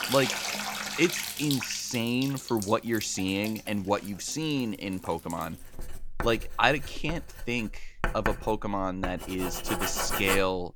Like, it's insane for what you're seeing and what you've seen in Pokemon. Like, I can't think of a Pokemon that is to the scale